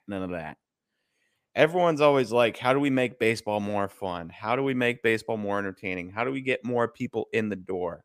None of that. Everyone's always like, "How do we make baseball more fun? How do we make baseball more entertaining? How do we get more people in the door?"